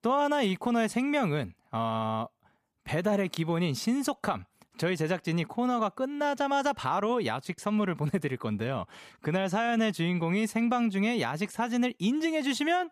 하나 이 코너의 생명은 어 배달의 기본인 신속함 저희 제작진이 코너가 끝나자마자 바로 야식 선물을 보내드릴 건데요. 그날 사연의 주인공이 생방 중에 야식 사진을 인증해주시면